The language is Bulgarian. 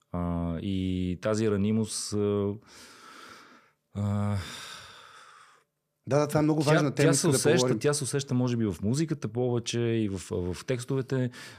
а, и тази ранимост. А... Да, да, това е много тя, важна тема. Тя се, да усеща, тя се усеща, може би, в музиката повече и в, в текстовете,